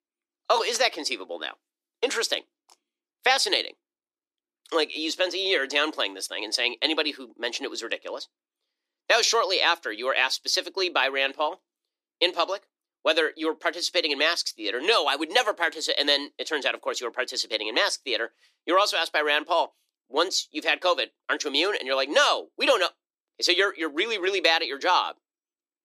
oh is that conceivable now interesting fascinating like you spent a year downplaying this thing and saying anybody who mentioned it was ridiculous that was shortly after you were asked specifically by rand paul in public whether you're participating in mask theater. No, I would never participate. And then it turns out, of course, you were participating in mask theater. You're also asked by Rand Paul, once you've had COVID, aren't you immune? And you're like, no, we don't know. And so you're you're really, really bad at your job.